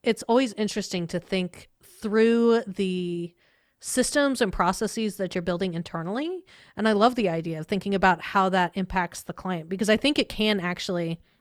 it's always interesting to think through the systems and processes that you're building internally and i love the idea of thinking about how that impacts the client because i think it can actually